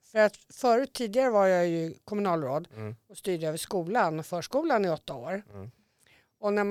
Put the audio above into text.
För att förut tidigare var jag ju kommunalråd mm. och styrde över skolan och förskolan i åtta år. Mm. Och när